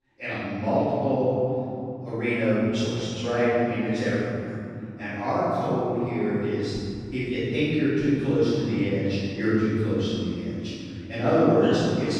in a multiple arena of sources right i mean it's everywhere and our code here is if you think you're too close to the edge you're too close to the edge in other words yeah. it's